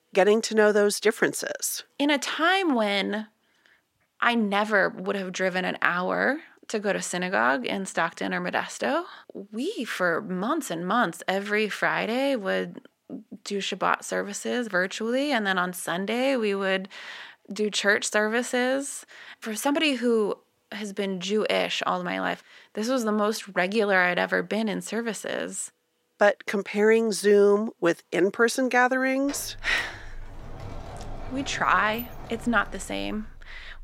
getting to know those differences. In a time when I never would have driven an hour to go to synagogue in Stockton or Modesto, we for months and months, every Friday, would do Shabbat services virtually. And then on Sunday, we would do church services. For somebody who has been Jewish all my life, this was the most regular I'd ever been in services. But comparing Zoom with in person gatherings? we try. It's not the same.